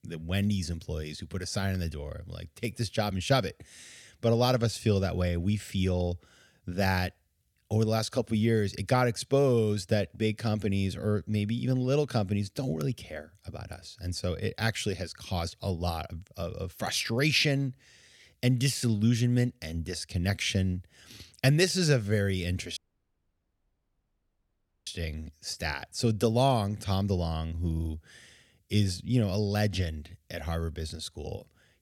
the Wendy's employees who put a sign in the door like take this job and shove it. But a lot of us feel that way. We feel that over the last couple of years it got exposed that big companies or maybe even little companies don't really care about us and so it actually has caused a lot of, of frustration and disillusionment and disconnection and this is a very interesting stat so delong tom delong who is you know a legend at harvard business school